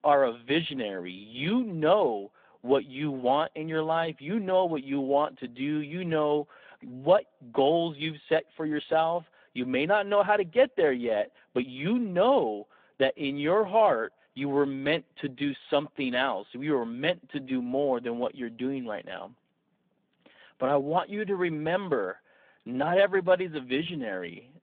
are a visionary. You know what you want in your life. You know what you want to do. You know what goals you've set for yourself. You may not know how to get there yet, but you know that in your heart, you were meant to do something else. You were meant to do more than what you're doing right now. But I want you to remember. Not everybody's a visionary